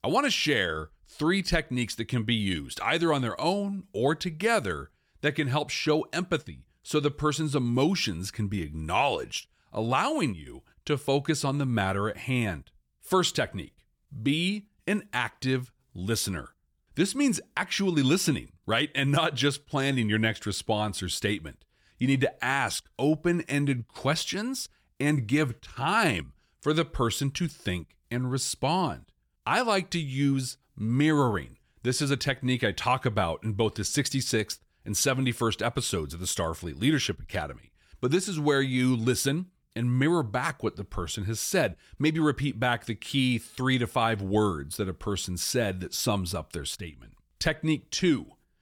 I want to share three techniques that can be used, either on their own or together, that can help show empathy so the person's emotions can be acknowledged, allowing you. To focus on the matter at hand. First technique be an active listener. This means actually listening, right? And not just planning your next response or statement. You need to ask open ended questions and give time for the person to think and respond. I like to use mirroring. This is a technique I talk about in both the 66th and 71st episodes of the Starfleet Leadership Academy. But this is where you listen. And mirror back what the person has said. Maybe repeat back the key three to five words that a person said that sums up their statement. Technique two